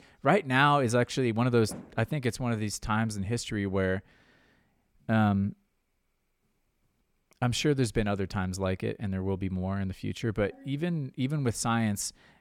right now is actually one of those. I think it's one of these times in history where, um, I'm sure there's been other times like it, and there will be more in the future. But even even with science,